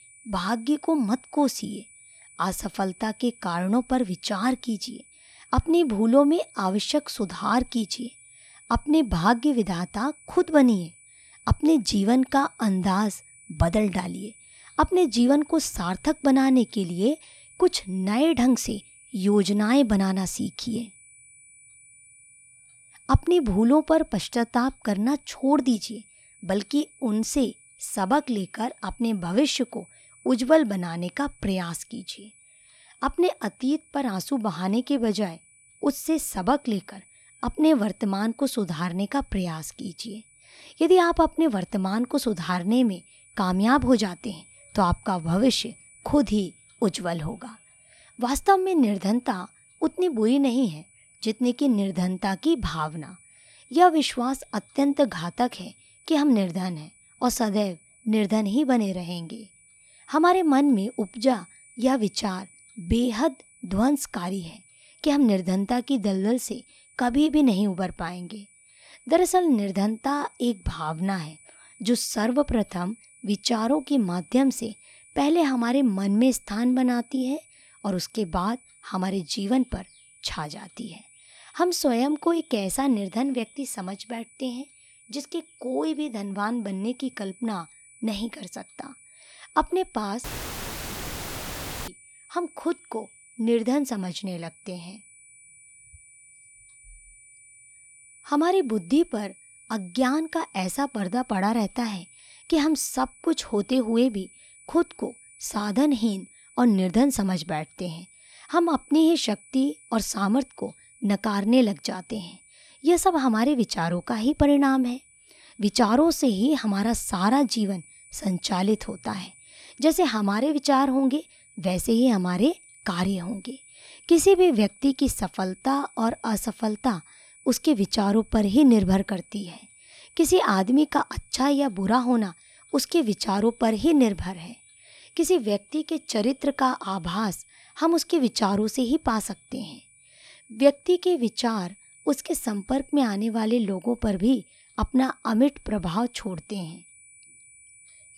भाग्य को मत कोसिए। असफलता के कारणों पर विचार कीजिए अपनी भूलों में आवश्यक सुधार कीजिए अपने भाग्य विधाता खुद बनिए अपने जीवन का अंदाज बदल डालिए अपने जीवन को सार्थक बनाने के लिए कुछ नए ढंग से योजनाएं बनाना सीखिए अपने भूलों पर पश्चाताप करना छोड़ दीजिए बल्कि उनसे सबक लेकर अपने भविष्य को उज्जवल बनाने का प्रयास कीजिए अपने अतीत पर आंसू बहाने के बजाय उससे सबक लेकर अपने वर्तमान को सुधारने का प्रयास कीजिए यदि आप अपने वर्तमान को सुधारने में कामयाब हो जाते हैं तो आपका भविष्य खुद ही उज्जवल होगा वास्तव में निर्धनता उतनी बुरी नहीं है जितने कि निर्धनता की भावना या विश्वास अत्यंत घातक है कि हम निर्धन हैं और सदैव निर्धन ही बने रहेंगे हमारे मन में उपजा यह विचार बेहद ध्वंसकारी है कि हम निर्धनता की दलदल से कभी भी नहीं उभर पाएंगे दरअसल निर्धनता एक भावना है जो सर्वप्रथम विचारों के माध्यम से पहले हमारे मन में स्थान बनाती है और उसके बाद हमारे जीवन पर छा जाती है हम स्वयं को एक ऐसा निर्धन व्यक्ति समझ बैठते हैं जिसके कोई भी धनवान बनने की कल्पना नहीं कर सकता अपने पास भी हम खुद को निर्धन समझने लगते हैं हमारी बुद्धि पर अज्ञान का ऐसा पर्दा पड़ा रहता है कि हम सब कुछ होते हुए भी खुद को साधनहीन और निर्धन समझ बैठते हैं हम अपनी ही शक्ति और सामर्थ्य को नकारने लग जाते हैं यह सब हमारे विचारों का ही परिणाम है विचारों से ही हमारा सारा जीवन संचालित होता है जैसे हमारे विचार होंगे वैसे ही हमारे कार्य होंगे किसी भी व्यक्ति की सफलता और असफलता उसके विचारों पर ही निर्भर करती है किसी आदमी का अच्छा या बुरा होना उसके विचारों पर ही निर्भर है किसी व्यक्ति के चरित्र का आभास हम उसके विचारों से ही पा सकते हैं व्यक्ति के विचार उसके संपर्क में आने वाले लोगों पर भी अपना अमिट प्रभाव छोड़ते हैं